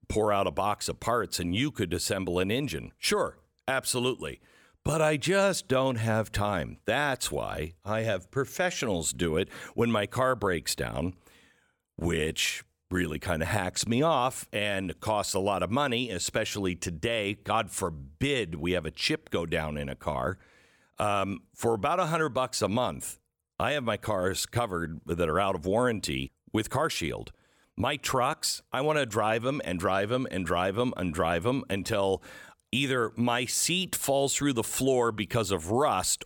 pour out a box of parts and you could assemble an engine. Sure, absolutely. But I just don't have time. That's why I have professionals do it when my car breaks down. Which really kind of hacks me off and costs a lot of money especially today God forbid we have a chip go down in a car um, for about a hundred bucks a month I have my cars covered that are out of warranty with car shield my trucks I want to drive them and drive them and drive them and drive them until either my seat falls through the floor because of rust